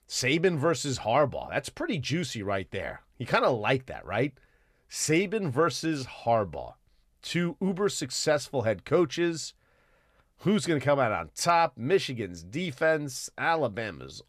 Saban versus Harbaugh—that's pretty juicy, right there. You kind of like that, right? Saban versus Harbaugh, two uber successful head coaches. Who's going to come out on top? Michigan's defense, Alabama's